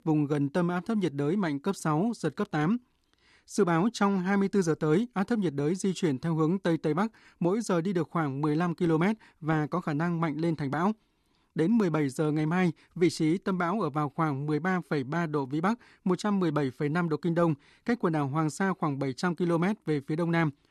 vùng gần tâm áp thấp nhiệt đới mạnh cấp 6, giật cấp 8. Dự báo trong 24 giờ tới, áp thấp nhiệt đới di chuyển theo hướng tây tây bắc, mỗi giờ đi được khoảng 15 km và có khả năng mạnh lên thành bão. Đến 17 giờ ngày mai, vị trí tâm bão ở vào khoảng 13,3 độ vĩ Bắc, 117,5 độ kinh Đông, cách quần đảo Hoàng Sa khoảng 700 km về phía đông nam.